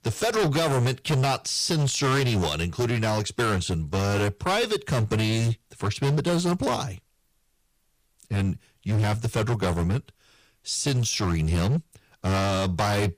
The federal government cannot censor anyone, including Alex Berenson, but a private company, the First Amendment doesn't apply. And you have the federal government censoring him uh, by